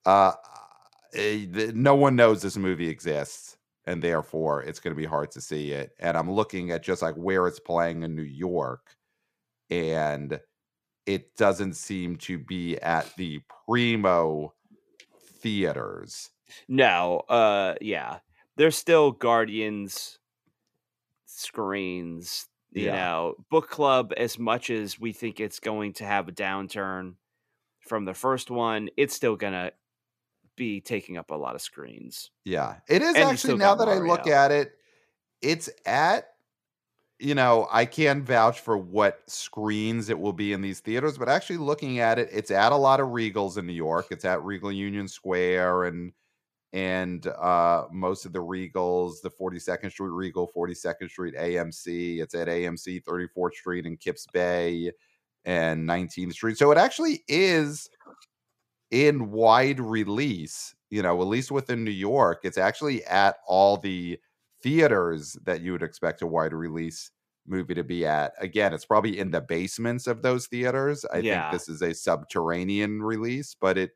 Uh, no one knows this movie exists, and therefore it's going to be hard to see it. And I'm looking at just like where it's playing in New York, and it doesn't seem to be at the Primo theaters. No, uh, yeah, there's still Guardians screens, you yeah. know, book club. As much as we think it's going to have a downturn from the first one, it's still going to be taking up a lot of screens. Yeah. It is and actually now, now that I look up. at it, it's at, you know, I can vouch for what screens it will be in these theaters, but actually looking at it, it's at a lot of Regals in New York. It's at Regal Union Square and and uh most of the Regals, the 42nd Street Regal, 42nd Street AMC. It's at AMC 34th Street and Kipps Bay and 19th Street. So it actually is in wide release, you know, at least within New York. It's actually at all the theaters that you would expect a wide release movie to be at. Again, it's probably in the basements of those theaters. I yeah. think this is a subterranean release, but it